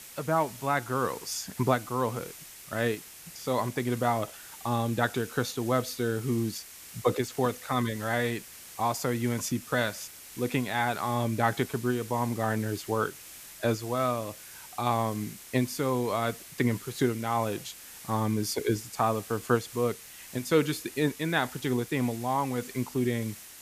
about Black girls and Black girlhood, right? So I'm thinking about um, Dr. Crystal Webster, whose book is forthcoming, right? Also, UNC Press, looking at um, Dr. Cabrera Baumgartner's work as well. Um, and so I uh, think in Pursuit of Knowledge um, is, is the title of her first book. And so, just in, in that particular theme, along with including,